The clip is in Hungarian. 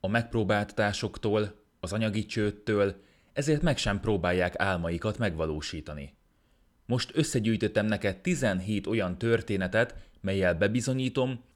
a megpróbáltatásoktól, az anyagi csőttől, ezért meg sem próbálják álmaikat megvalósítani. Most összegyűjtöttem neked 17 olyan történetet, melyel bebizonyítom,